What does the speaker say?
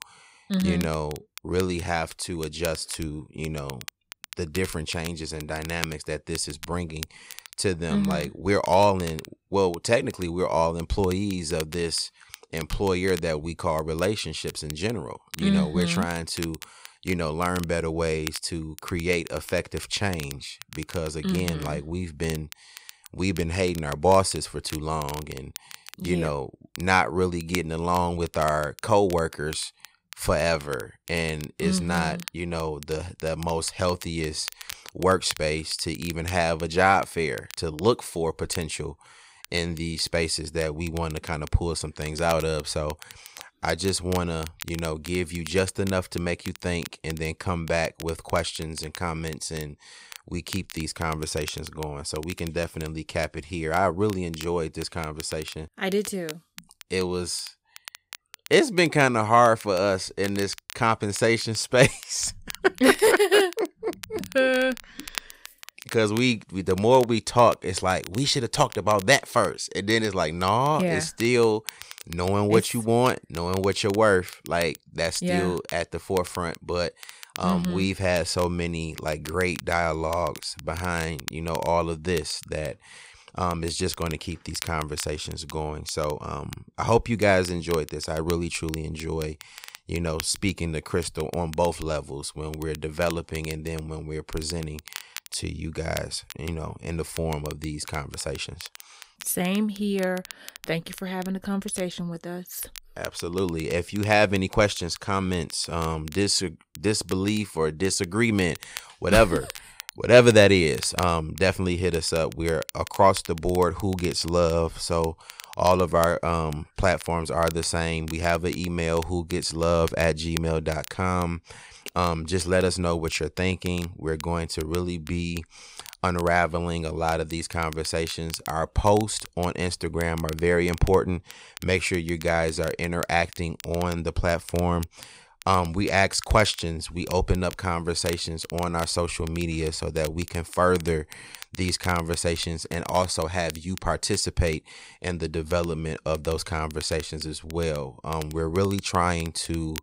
you know really have to adjust to you know the different changes and dynamics that this is bringing to them mm-hmm. like we're all in well technically we're all employees of this employer that we call relationships in general. You mm-hmm. know, we're trying to, you know, learn better ways to create effective change because again, mm-hmm. like we've been we've been hating our bosses for too long and you yeah. know, not really getting along with our coworkers forever and it's mm-hmm. not, you know, the the most healthiest workspace to even have a job fair to look for potential in these spaces that we want to kind of pull some things out of. So I just want to, you know, give you just enough to make you think and then come back with questions and comments and we keep these conversations going. So we can definitely cap it here. I really enjoyed this conversation. I did too. It was, it's been kind of hard for us in this compensation space. Because we, we, the more we talk, it's like we should have talked about that first, and then it's like, no, nah, yeah. it's still knowing what it's, you want, knowing what you're worth. Like that's still yeah. at the forefront. But um, mm-hmm. we've had so many like great dialogues behind, you know, all of this that um, is just going to keep these conversations going. So um, I hope you guys enjoyed this. I really truly enjoy, you know, speaking to Crystal on both levels when we're developing and then when we're presenting to you guys you know in the form of these conversations same here thank you for having a conversation with us absolutely if you have any questions comments um this disbelief or disagreement whatever whatever that is um definitely hit us up we're across the board who gets love so all of our um platforms are the same we have an email who gets love at gmail.com um, just let us know what you're thinking. We're going to really be unraveling a lot of these conversations. Our posts on Instagram are very important. Make sure you guys are interacting on the platform. Um, we ask questions, we open up conversations on our social media so that we can further these conversations and also have you participate in the development of those conversations as well. Um, we're really trying to